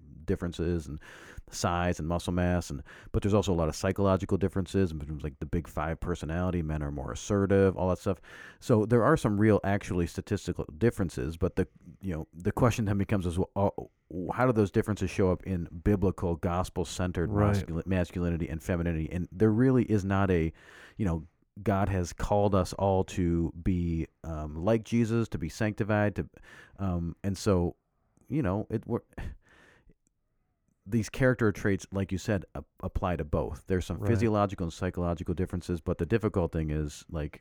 differences and size and muscle mass. And but there's also a lot of psychological differences, and like the Big Five personality. Men are more assertive, all that stuff. So there are some real, actually, statistical differences. But the you know the question then becomes: is, Well, how do those differences show up in biblical God? Gospel-centered right. mascul- masculinity and femininity, and there really is not a, you know, God has called us all to be um, like Jesus, to be sanctified, to, um, and so, you know, it we're, these character traits, like you said, a- apply to both. There's some right. physiological and psychological differences, but the difficult thing is, like